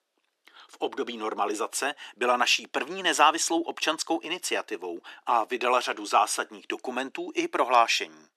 V období normalizace byla naší první nezávislou občanskou iniciativou a vydala řadu zásadních dokumentů i prohlášení.